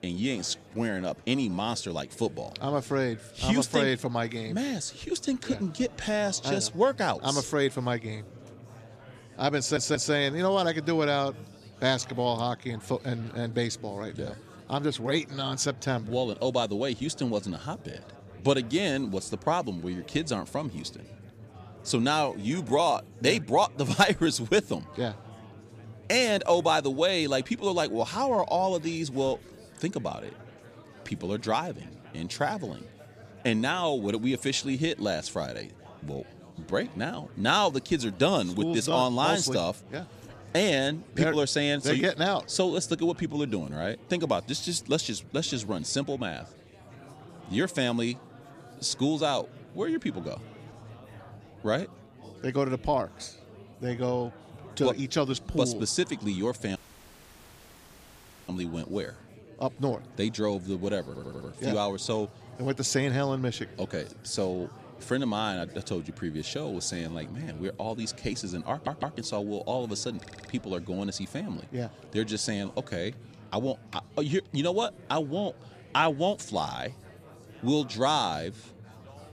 and you ain't squaring up any monster like football. I'm afraid. I'm Houston, afraid for my game. Mass. Houston couldn't yeah. get past just workouts. I'm afraid for my game. I've been saying, you know what? I could do without basketball, hockey, and, fo- and and baseball right yeah. now. I'm just waiting on September. Well, and oh, by the way, Houston wasn't a hotbed. But again, what's the problem? Where well, your kids aren't from Houston. So now you brought, they yeah. brought the virus with them. Yeah. And oh, by the way, like people are like, well, how are all of these? Well, think about it. People are driving and traveling. And now, what did we officially hit last Friday? Well, Break now. Now the kids are done school's with this done, online mostly. stuff. Yeah. And people they're, are saying they're so are getting out. So let's look at what people are doing, right? Think about this. Just let's just let's just run simple math. Your family schools out. Where do your people go? Right? They go to the parks. They go to well, each other's pools. But specifically, your family went where? Up north. They drove the whatever a yeah. few hours. So they went to St. Helen, Michigan. Okay. So a friend of mine, I told you previous show, was saying, like, man, we're all these cases in Arkansas. Well, all of a sudden people are going to see family. Yeah. They're just saying, OK, I won't. I, you, you know what? I won't. I won't fly. We'll drive